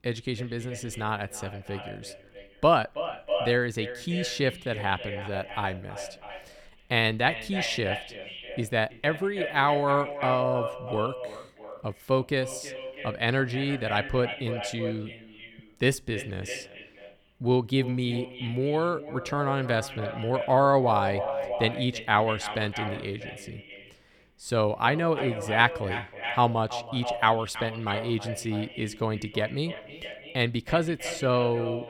education business is not at seven figures, but there is a key shift that happened that I missed. And that key shift is that every hour of work, of focus, of energy that I put into this business. Will give me more return on investment, more ROI than each hour spent in the agency. So I know exactly how much each hour spent in my agency is going to get me. And because it's so